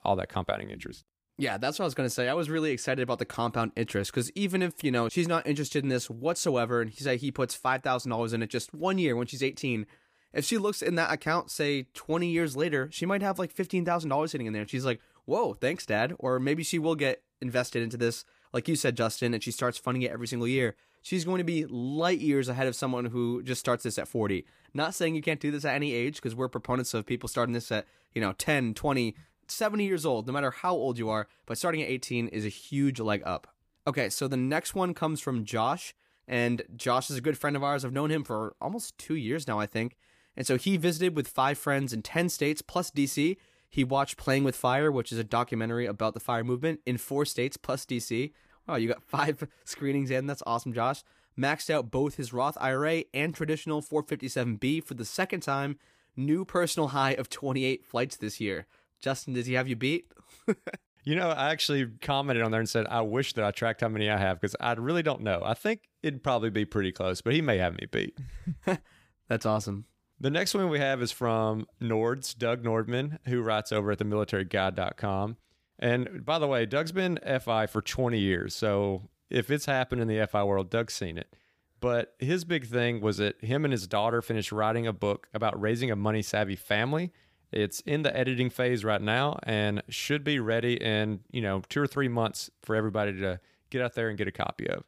all that compounding interest. Yeah, that's what I was going to say. I was really excited about the compound interest cuz even if, you know, she's not interested in this whatsoever and he said he puts $5,000 in it just one year when she's 18, if she looks in that account say 20 years later, she might have like $15,000 sitting in there. and She's like, "Whoa, thanks dad." Or maybe she will get invested into this like you said, Justin, and she starts funding it every single year. She's going to be light years ahead of someone who just starts this at 40. Not saying you can't do this at any age cuz we're proponents of people starting this at, you know, 10, 20. 70 years old, no matter how old you are, but starting at 18 is a huge leg up. Okay, so the next one comes from Josh, and Josh is a good friend of ours. I've known him for almost two years now, I think. And so he visited with five friends in ten states plus DC. He watched Playing with Fire, which is a documentary about the fire movement, in four states plus DC. Wow, you got five screenings in. That's awesome, Josh. Maxed out both his Roth IRA and traditional four fifty-seven B for the second time. New personal high of twenty-eight flights this year. Justin, does he have you beat? you know, I actually commented on there and said, I wish that I tracked how many I have, because I really don't know. I think it'd probably be pretty close, but he may have me beat. That's awesome. The next one we have is from Nords, Doug Nordman, who writes over at the And by the way, Doug's been FI for 20 years. So if it's happened in the FI world, Doug's seen it. But his big thing was that him and his daughter finished writing a book about raising a money savvy family it's in the editing phase right now and should be ready in you know two or three months for everybody to get out there and get a copy of